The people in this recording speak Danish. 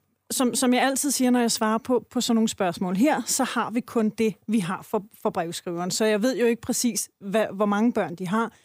Som, som jeg altid siger, når jeg svarer på, på sådan nogle spørgsmål her, så har vi kun det, vi har for, for brevskriveren. Så jeg ved jo ikke præcis, hvad, hvor mange børn de har,